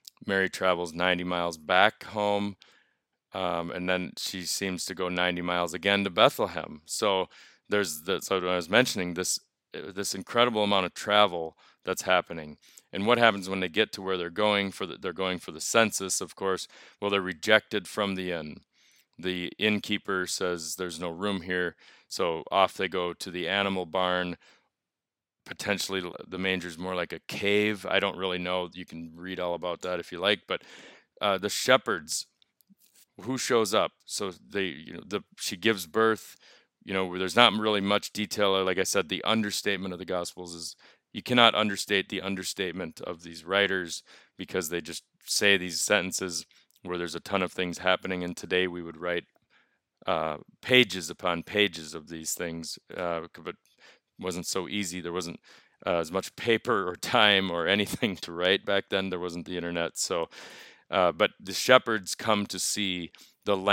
Mary travels ninety miles back home, um, and then she seems to go ninety miles again to Bethlehem. So there's the. So I was mentioning this this incredible amount of travel that's happening. And what happens when they get to where they're going? For the, they're going for the census, of course. Well, they're rejected from the inn. The innkeeper says there's no room here, so off they go to the animal barn. Potentially, the manger's more like a cave. I don't really know. You can read all about that if you like. But uh, the shepherds, who shows up, so they, you know, the she gives birth. You know, there's not really much detail. Like I said, the understatement of the gospels is. You cannot understate the understatement of these writers because they just say these sentences where there's a ton of things happening. And today we would write uh, pages upon pages of these things uh, because it wasn't so easy. There wasn't uh, as much paper or time or anything to write back then. There wasn't the internet. so. Uh, but the shepherds come to see the